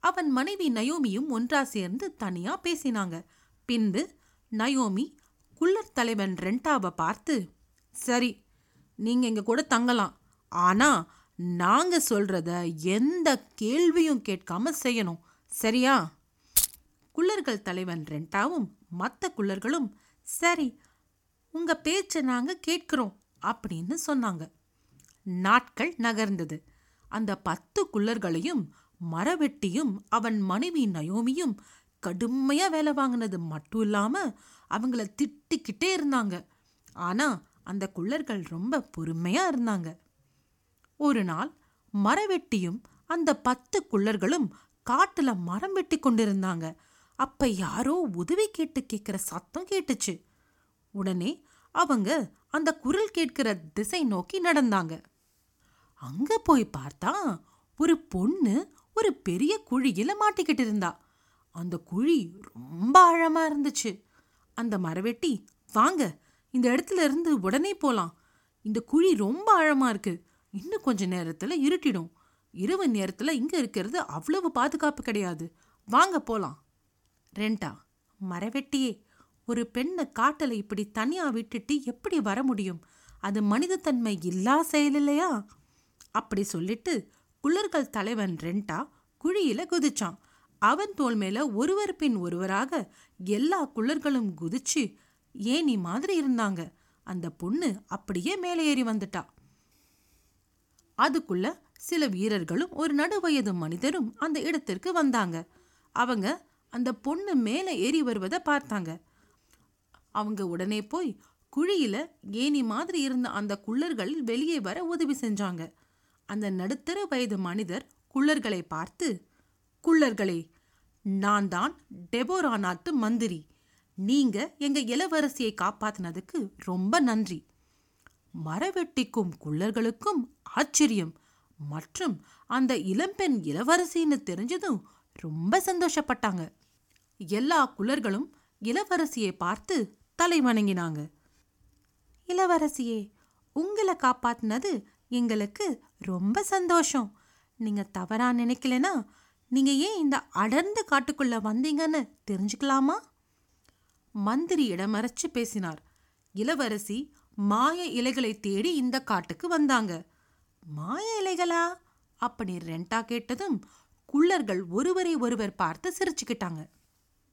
அவன் மனைவி நயோமியும் ஒன்றா சேர்ந்து தனியாக பேசினாங்க பின்பு நயோமி குள்ளர் தலைவன் ரெண்டாவை பார்த்து சரி நீங்க இங்க கூட தங்கலாம் ஆனா நாங்கள் சொல்றத எந்த கேள்வியும் கேட்காம செய்யணும் சரியா குள்ளர்கள் தலைவன் ரெண்டாவும் மற்ற குள்ளர்களும் சரி உங்க பேச்சை நாங்க கேட்கிறோம் அப்படின்னு சொன்னாங்க நாட்கள் நகர்ந்தது அந்த பத்து குள்ளர்களையும் மரவெட்டியும் அவன் மனைவி நயோமியும் கடுமையா வேலை வாங்கினது மட்டும் இல்லாமல் அவங்கள திட்டிக்கிட்டே இருந்தாங்க ஆனா அந்த குள்ளர்கள் ரொம்ப பொறுமையா இருந்தாங்க ஒரு நாள் மரவெட்டியும் அந்த பத்து குள்ளர்களும் காட்டுல மரம் வெட்டி கொண்டிருந்தாங்க அப்ப யாரோ உதவி கேட்டு கேக்குற சத்தம் கேட்டுச்சு உடனே அவங்க அந்த குரல் கேட்கிற திசை நோக்கி நடந்தாங்க அங்க போய் பார்த்தா ஒரு பொண்ணு ஒரு பெரிய குழியில மாட்டிக்கிட்டு இருந்தா அந்த குழி ரொம்ப ஆழமா இருந்துச்சு அந்த மரவெட்டி வாங்க இந்த இடத்துல இருந்து உடனே போலாம் இந்த குழி ரொம்ப ஆழமா இருக்கு இன்னும் கொஞ்ச நேரத்துல இருட்டிடும் இரவு நேரத்துல இங்க இருக்கிறது அவ்வளவு பாதுகாப்பு கிடையாது வாங்க போலாம் ரெண்டா மரவெட்டியே ஒரு பெண்ணை காட்டல இப்படி தனியா விட்டுட்டு எப்படி வர முடியும் அது மனிதத்தன்மை இல்லா செயலில்லையா அப்படி சொல்லிட்டு குளர்கள் தலைவன் ரெண்டா குழியில குதிச்சான் அவன் மேல ஒருவர் பின் ஒருவராக எல்லா குளர்களும் குதிச்சு ஏனி மாதிரி இருந்தாங்க அந்த பொண்ணு அப்படியே மேலே ஏறி வந்துட்டா அதுக்குள்ள சில வீரர்களும் ஒரு நடுவயது மனிதரும் அந்த இடத்திற்கு வந்தாங்க அவங்க அந்த பொண்ணு மேலே ஏறி வருவதை பார்த்தாங்க அவங்க உடனே போய் குழியில ஏனி மாதிரி இருந்த அந்த குள்ளர்களில் வெளியே வர உதவி செஞ்சாங்க அந்த நடுத்தர வயது மனிதர் குள்ளர்களை பார்த்து குள்ளர்களே நான் தான் டெபோரா நாட்டு மந்திரி நீங்க எங்க இளவரசியை காப்பாத்தினதுக்கு ரொம்ப நன்றி மரவெட்டிக்கும் குள்ளர்களுக்கும் ஆச்சரியம் மற்றும் அந்த இளம்பெண் இளவரசின்னு தெரிஞ்சதும் ரொம்ப சந்தோஷப்பட்டாங்க எல்லா குள்ளர்களும் இளவரசியை பார்த்து தலைமணங்கினாங்க இளவரசியே உங்களை காப்பாத்தினது எங்களுக்கு ரொம்ப சந்தோஷம் நீங்க தவறா நினைக்கலனா நீங்க ஏன் இந்த அடர்ந்து காட்டுக்குள்ள வந்தீங்கன்னு தெரிஞ்சுக்கலாமா மந்திரி இடமறைச்சு பேசினார் இளவரசி மாய இலைகளை தேடி இந்த காட்டுக்கு வந்தாங்க மாய இலைகளா அப்படி ரெண்டா கேட்டதும் குள்ளர்கள் ஒருவரை ஒருவர் பார்த்து சிரிச்சுக்கிட்டாங்க